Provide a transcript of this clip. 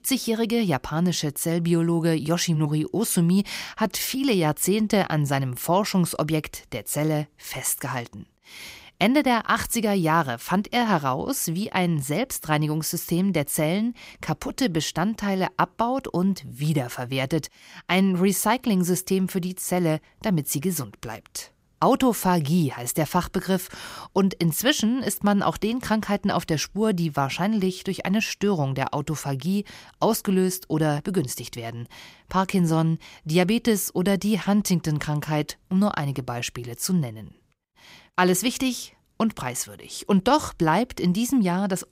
71-jährige japanische Zellbiologe Yoshinori Osumi hat viele Jahrzehnte an seinem Forschungsobjekt der Zelle festgehalten. Ende der 80er Jahre fand er heraus, wie ein Selbstreinigungssystem der Zellen kaputte Bestandteile abbaut und wiederverwertet. Ein Recycling-System für die Zelle, damit sie gesund bleibt. Autophagie heißt der Fachbegriff, und inzwischen ist man auch den Krankheiten auf der Spur, die wahrscheinlich durch eine Störung der Autophagie ausgelöst oder begünstigt werden. Parkinson, Diabetes oder die Huntington-Krankheit, um nur einige Beispiele zu nennen. Alles wichtig und preiswürdig. Und doch bleibt in diesem Jahr das